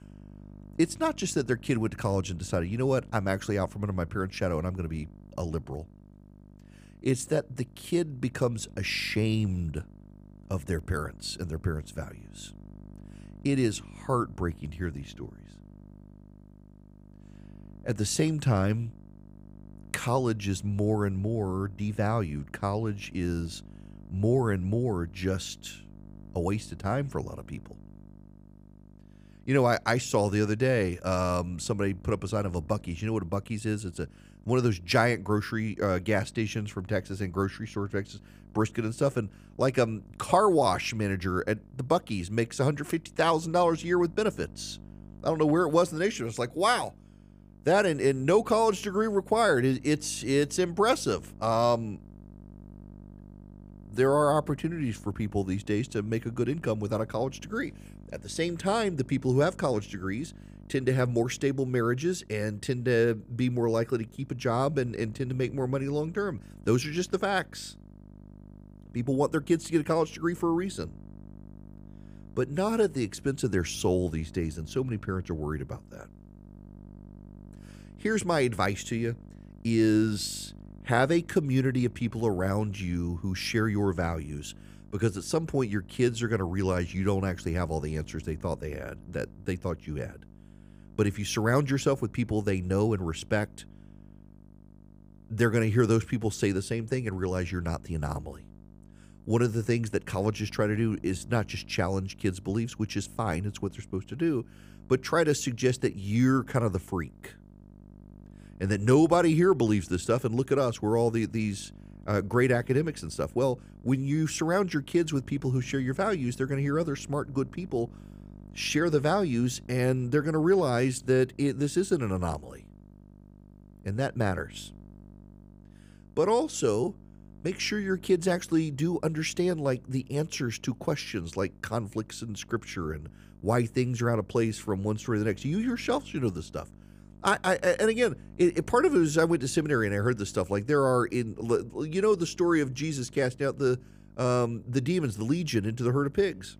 It's not just that their kid went to college and decided, you know what, I'm actually out from under my parents' shadow, and I'm going to be a liberal. It's that the kid becomes ashamed of their parents and their parents' values. It is heartbreaking to hear these stories. At the same time, college is more and more devalued. College is more and more just a waste of time for a lot of people. You know, I, I saw the other day um, somebody put up a sign of a Bucky's. You know what a Bucky's is? It's a. One of those giant grocery uh, gas stations from Texas and grocery stores, Texas, brisket and stuff, and like a um, car wash manager at the buckies makes one hundred fifty thousand dollars a year with benefits. I don't know where it was in the nation. It's like wow, that and, and no college degree required it, it's it's impressive. Um, there are opportunities for people these days to make a good income without a college degree. At the same time, the people who have college degrees tend to have more stable marriages and tend to be more likely to keep a job and, and tend to make more money long term. those are just the facts. people want their kids to get a college degree for a reason. but not at the expense of their soul these days, and so many parents are worried about that. here's my advice to you is have a community of people around you who share your values, because at some point your kids are going to realize you don't actually have all the answers they thought they had, that they thought you had. But if you surround yourself with people they know and respect, they're going to hear those people say the same thing and realize you're not the anomaly. One of the things that colleges try to do is not just challenge kids' beliefs, which is fine, it's what they're supposed to do, but try to suggest that you're kind of the freak and that nobody here believes this stuff. And look at us, we're all the, these uh, great academics and stuff. Well, when you surround your kids with people who share your values, they're going to hear other smart, good people. Share the values, and they're going to realize that it, this isn't an anomaly, and that matters. But also, make sure your kids actually do understand, like the answers to questions, like conflicts in scripture, and why things are out of place from one story to the next. You yourself should know this stuff. I, I and again, it, it, part of it is I went to seminary and I heard this stuff. Like there are in, you know, the story of Jesus casting out the, um, the demons, the legion into the herd of pigs